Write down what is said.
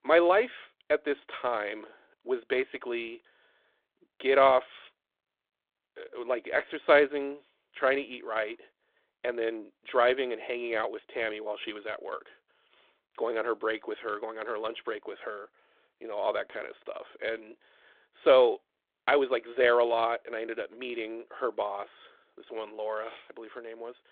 my life at this time was basically get off like exercising, trying to eat right, and then driving and hanging out with Tammy while she was at work, going on her break with her, going on her lunch break with her, you know, all that kind of stuff. And so I was like there a lot and I ended up meeting her boss, this one, Laura, I believe her name was.